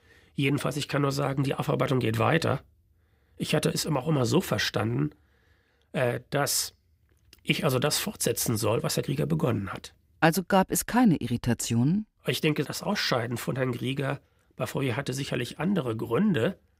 Jedenfalls, ich kann nur sagen, die Aufarbeitung geht weiter. Ich hatte es immer auch immer so verstanden, dass ich also das fortsetzen soll, was Herr Grieger begonnen hat. Also gab es keine Irritationen? Ich denke, das Ausscheiden von Herrn Grieger, bevor er hatte, sicherlich andere Gründe.